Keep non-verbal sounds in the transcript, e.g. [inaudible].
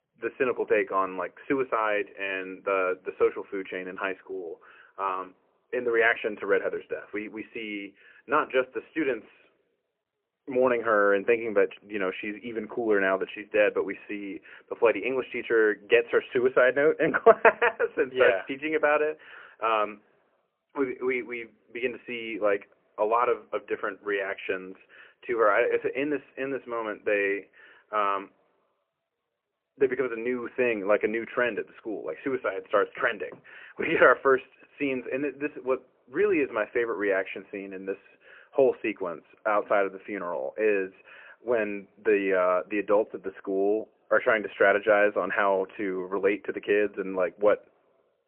the cynical take on like suicide and the, the social food chain in high school. Um, in the reaction to Red Heather's death, we we see not just the students mourning her and thinking that you know she's even cooler now that she's dead, but we see the flighty English teacher gets her suicide note in class [laughs] and starts yeah. teaching about it. Um, we, we we begin to see like a lot of of different reactions to her. I, in this in this moment, they. Um, there becomes a new thing like a new trend at the school like suicide starts trending we get our first scenes and this what really is my favorite reaction scene in this whole sequence outside of the funeral is when the uh the adults at the school are trying to strategize on how to relate to the kids and like what